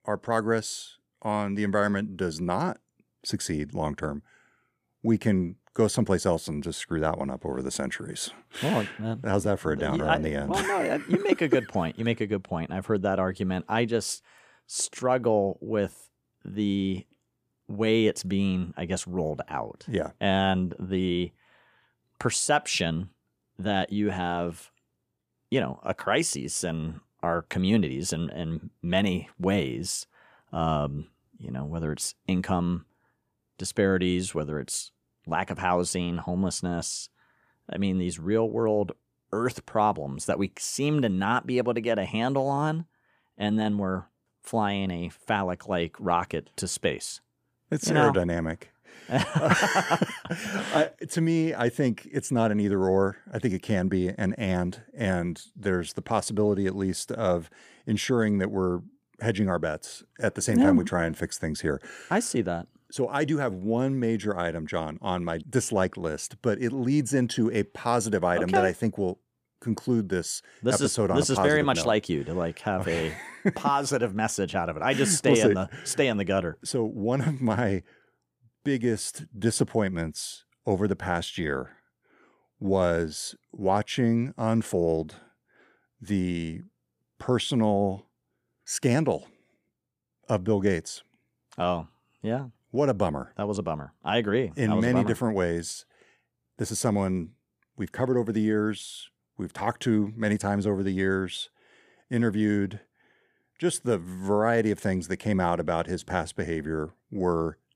our progress on the environment does not succeed long term, we can go someplace else and just screw that one up over the centuries. Oh, man. How's that for a downer in the I, end? well, no, I, you make a good point. You make a good point. I've heard that argument. I just struggle with the way it's being, I guess, rolled out. Yeah. And the perception that you have, you know, a crisis in our communities in, in many ways, um, you know, whether it's income disparities whether it's lack of housing homelessness i mean these real world earth problems that we seem to not be able to get a handle on and then we're flying a phallic like rocket to space it's you aerodynamic uh, to me i think it's not an either or i think it can be an and and there's the possibility at least of ensuring that we're hedging our bets at the same yeah. time we try and fix things here i see that so I do have one major item, John, on my dislike list, but it leads into a positive item okay. that I think will conclude this, this episode is, this on a This is very much note. like you to like have a positive message out of it. I just stay we'll in see. the stay in the gutter. So one of my biggest disappointments over the past year was watching unfold the personal scandal of Bill Gates. Oh, yeah. What a bummer. That was a bummer. I agree. In many different ways. This is someone we've covered over the years, we've talked to many times over the years, interviewed. Just the variety of things that came out about his past behavior were